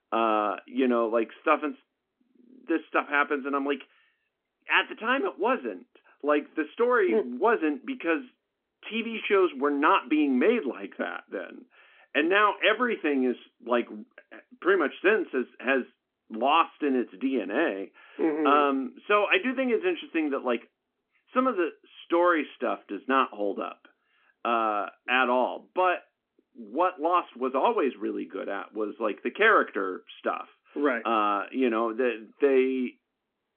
you know, like stuff and this stuff happens, and I'm like, at the time, it wasn't like the story wasn't because tv shows were not being made like that then and now everything is like pretty much since has has lost in its dna mm-hmm. um so i do think it's interesting that like some of the story stuff does not hold up uh at all but what lost was always really good at was like the character stuff right uh you know that they